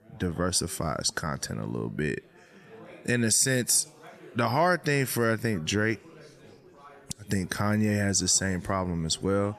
diversify his content a little bit. In a sense, the hard thing for I think Drake, I think Kanye has the same problem as well,